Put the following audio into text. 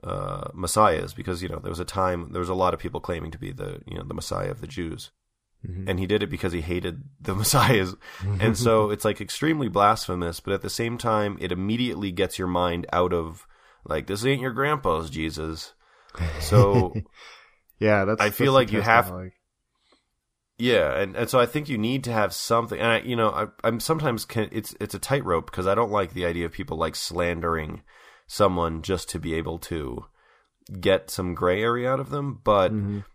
messiahs because you know there was a time there was a lot of people claiming to be the you know the messiah of the Jews, mm-hmm. and he did it because he hated the messiahs, and so it's like extremely blasphemous, but at the same time, it immediately gets your mind out of like this ain't your grandpa's Jesus, so yeah, that's I feel so like fantastic. you have. Yeah, and, and so I think you need to have something and I, you know, I am sometimes can, it's it's a tightrope because I don't like the idea of people like slandering someone just to be able to get some grey area out of them, but